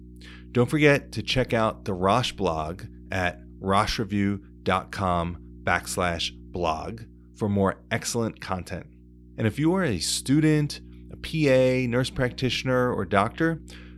don't forget to check out the rosh blog at roshreview.com backslash blog for more excellent content and if you are a student a pa nurse practitioner or doctor